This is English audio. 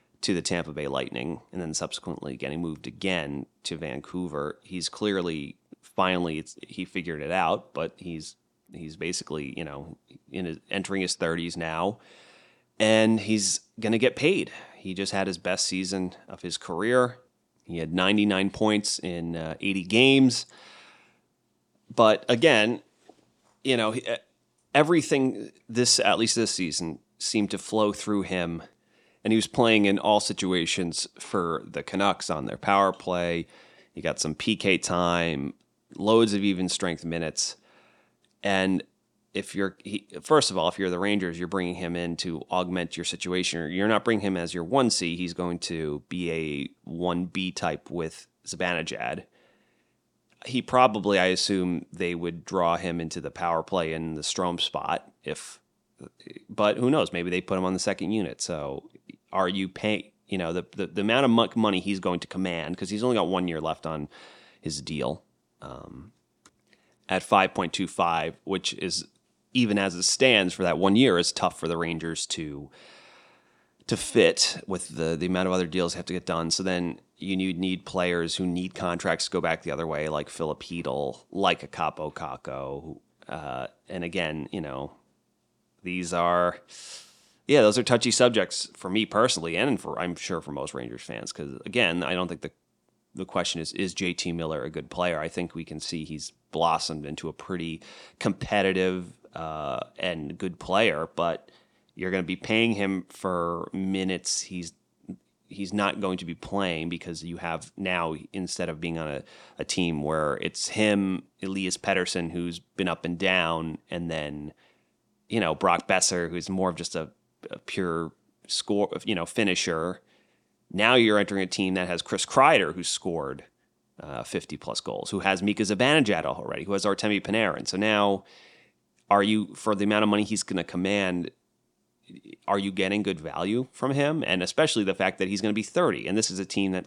to the Tampa Bay Lightning and then subsequently getting moved again to Vancouver, he's clearly finally it's, he figured it out. But he's he's basically you know in his, entering his thirties now. And he's going to get paid. He just had his best season of his career. He had 99 points in uh, 80 games. But again, you know, everything this, at least this season, seemed to flow through him. And he was playing in all situations for the Canucks on their power play. He got some PK time, loads of even strength minutes. And if you're he, first of all, if you're the Rangers, you're bringing him in to augment your situation. You're not bringing him as your one C. He's going to be a one B type with Jad He probably, I assume, they would draw him into the power play in the Strom spot. If, but who knows? Maybe they put him on the second unit. So, are you paying? You know the the, the amount of muck money he's going to command because he's only got one year left on his deal um, at five point two five, which is even as it stands for that one year is tough for the rangers to to fit with the the amount of other deals they have to get done. so then you need, need players who need contracts to go back the other way, like Heedle, like a capo, uh and again, you know, these are, yeah, those are touchy subjects for me personally and for, i'm sure for most rangers fans, because again, i don't think the, the question is is jt miller a good player. i think we can see he's blossomed into a pretty competitive, uh, and good player, but you're going to be paying him for minutes. He's he's not going to be playing because you have now instead of being on a, a team where it's him Elias Pettersson who's been up and down, and then you know Brock Besser who's more of just a, a pure score you know finisher. Now you're entering a team that has Chris Kreider who scored uh, 50 plus goals, who has Mika Zibanejad already, who has Artemi Panarin, so now. Are you for the amount of money he's going to command? Are you getting good value from him, and especially the fact that he's going to be thirty? And this is a team that